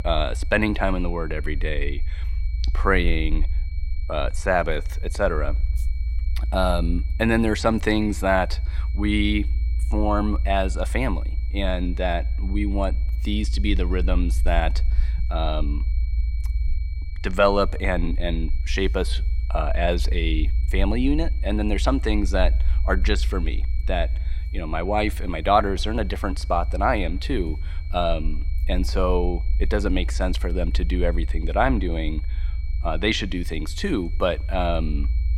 uh, spending time in the word every day praying uh, sabbath et cetera um, and then there are some things that we form as a family and that we want these to be the rhythms that um, develop and, and shape us uh, as a family unit and then there's some things that are just for me that you know my wife and my daughters are in a different spot than I am too um, and so it doesn't make sense for them to do everything that I'm doing uh, they should do things too but um,